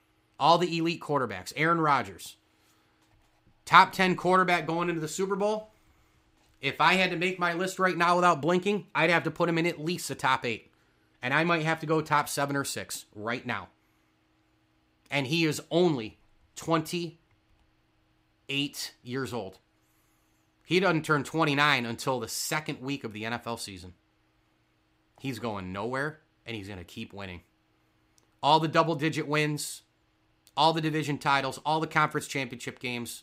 All the elite quarterbacks. Aaron Rodgers. Top 10 quarterback going into the Super Bowl. If I had to make my list right now without blinking, I'd have to put him in at least the top eight. And I might have to go top seven or six right now. And he is only 28 years old. He doesn't turn 29 until the second week of the NFL season. He's going nowhere and he's going to keep winning. All the double digit wins, all the division titles, all the conference championship games,